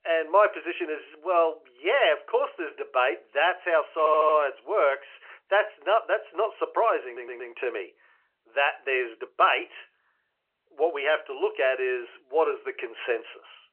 and my position is well yeah of course there's debate that's how science works that's not that's not surprising to me that there's debate what we have to look at is what is the consensus